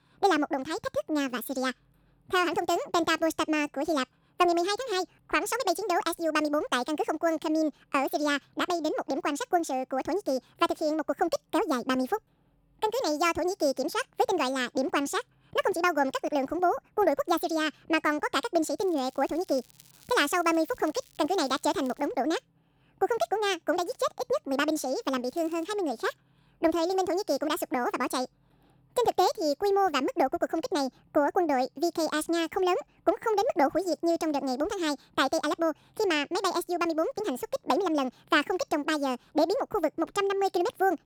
Đây là một động thái thách thức Nga và Syria. Theo hãng thông tấn Pentastatma của Hy Lạp, vào ngày 12 tháng 2 Khoảng 60 bay chiến đấu SU-34 tại căn cứ không quân Kamin ở Syria đã bay đến một điểm quan sát quân sự của Thổ Nhĩ Kỳ và thực hiện một cuộc không kích kéo dài 30 phút. Căn cứ này do Thổ Nhĩ Kỳ kiểm soát với tên gọi là điểm quan sát. Nó không chỉ bao gồm các lực lượng khủng bố, quân đội quốc gia Syria mà còn có cả các binh sĩ tinh nhuệ của Thổ Nhĩ Kỳ. Thế là sau 30 phút không kích, căn cứ này đã trở thành một đống đổ nát. Cuộc không kích của Nga cũng đã giết chết ít nhất 13 binh sĩ và làm bị thương hơn 20 người khác. Đồng thời, Liên minh Thổ Nhĩ Kỳ cũng đã sụp đổ và bỏ chạy. Trên thực tế, thì quy mô và mức độ của cuộc không kích này của quân đội VKS Nga không lớn, cũng không đến mức độ hủy diệt như trong đợt ngày 4 tháng 2 tại Tây Aleppo, khi mà máy bay Su-34 tiến hành xuất kích 75 lần và không kích trong 3 giờ để biến một khu vực 150 km vuông